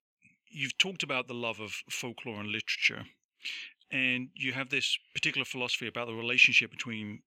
you've talked about the love of folklore and literature, and you have this particular philosophy about the relationship between